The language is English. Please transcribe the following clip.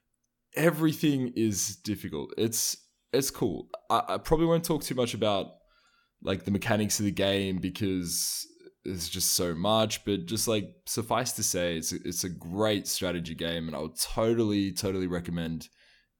everything is difficult. It's it's cool. I, I probably won't talk too much about like the mechanics of the game because it's just so much, but just like suffice to say, it's a, it's a great strategy game, and I would totally, totally recommend